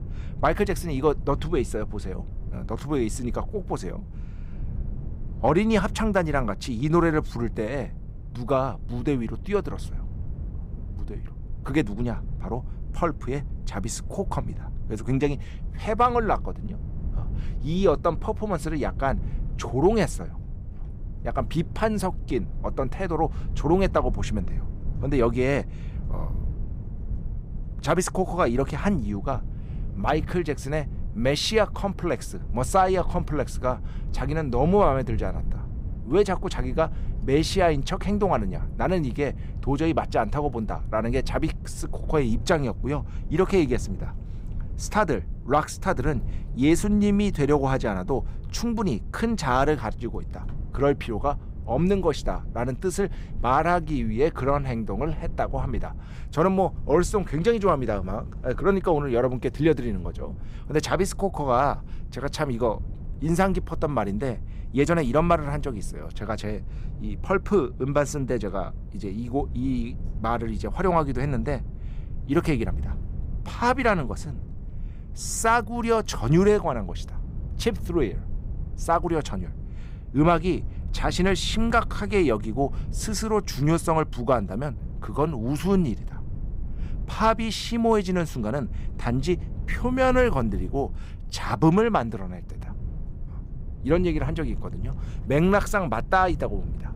마이클 잭슨이 이거 너트브에 있어요. 보세요. 너트브에 있으니까 꼭 보세요. 어린이 합창단이랑 같이 이 노래를 부를 때 누가 무대 위로 뛰어들었어요. 무대 위로. 그게 누구냐? 바로 펄프의 자비스 코커입니다. 그래서 굉장히 회방을 났거든요. 어, 이 어떤 퍼포먼스를 약간 조롱했어요. 약간 비판 섞인 어떤 태도로 조롱했다고 보시면 돼요. 그런데 여기에 어, 자비스 코커가 이렇게 한 이유가 마이클 잭슨의 메시아 컴플렉스, 뭐사이아 컴플렉스가 자기는 너무 마음에 들지 않았다. 왜 자꾸 자기가 메시아인 척 행동하느냐. 나는 이게 도저히 맞지 않다고 본다. 라는 게 자비스 코커의 입장이었고요. 이렇게 얘기했습니다. 스타들, 락스타들은 예수님이 되려고 하지 않아도 충분히 큰 자아를 가지고 있다. 그럴 필요가 없는 것이다. 라는 뜻을 말하기 위해 그런 행동을 했다고 합니다. 저는 뭐, 얼송 굉장히 좋아합니다. 음악. 그러니까 오늘 여러분께 들려드리는 거죠. 근데 자비스 코커가 제가 참 이거 인상 깊었던 말인데 예전에 이런 말을 한 적이 있어요. 제가 제이 펄프 음반 쓴데 제가 이제 이 말을 이제 활용하기도 했는데 이렇게 얘기를 합니다. 팝이라는 것은 싸구려 전율에 관한 것이다. 칩스로일 싸구려 전율 음악이 자신을 심각하게 여기고 스스로 중요성을 부과한다면 그건 우스운 일이다. 팝이 심오해지는 순간은 단지 표면을 건드리고 잡음을 만들어낼 때다. 이런 얘기를 한 적이 있거든요. 맥락상 맞다 있다고 봅니다.